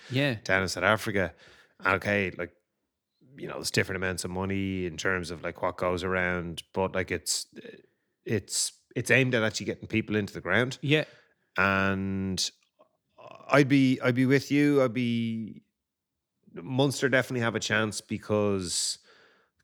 Yeah, down in South Africa, okay, like you know, there's different amounts of money in terms of like what goes around, but like it's it's it's aimed at actually getting people into the ground. Yeah, and. I'd be, I'd be with you. I'd be. Monster definitely have a chance because